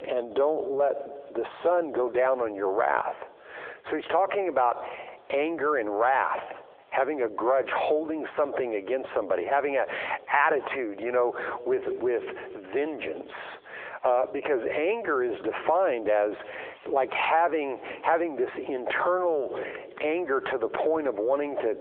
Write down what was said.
and don't let the sun go down on your wrath so he's talking about anger and wrath having a grudge holding something against somebody having an attitude you know, with, with vengeance uh, because anger is defined as like having, having this internal anger to the point of wanting to